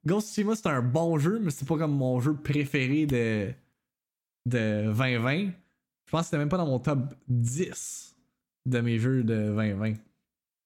Ghost of Tsushima c'est un bon jeu, mais c'est pas comme mon jeu préféré de. De 2020. Je pense que c'était même pas dans mon top 10 de mes jeux de 2020.